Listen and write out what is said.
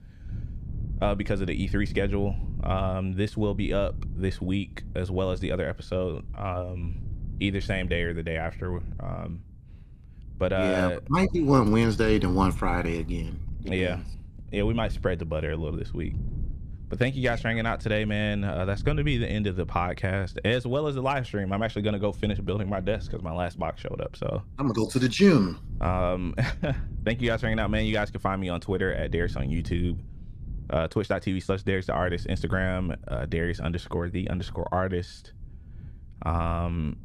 uh because of the e3 schedule um this will be up this week as well as the other episode um either same day or the day after um but uh be yeah, one wednesday then one friday again yeah yeah we might spread the butter a little this week but thank you guys for hanging out today, man. Uh, that's going to be the end of the podcast as well as the live stream. I'm actually going to go finish building my desk because my last box showed up. So I'm gonna go to the gym. Um, thank you guys for hanging out, man. You guys can find me on Twitter at Darius on YouTube, uh, Twitch.tv/slash Darius the Artist, Instagram uh, Darius underscore the underscore Artist, um,